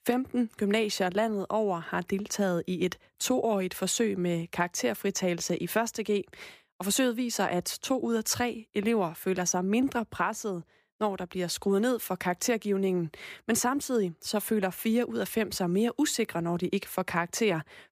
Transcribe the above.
15 gymnasier landet over har deltaget i et toårigt forsøg med karakterfritagelse i 1.G, og forsøget viser, at to ud af tre elever føler sig mindre presset når der bliver skruet ned for karaktergivningen. Men samtidig så føler fire ud af fem sig mere usikre, når de ikke får karakterer,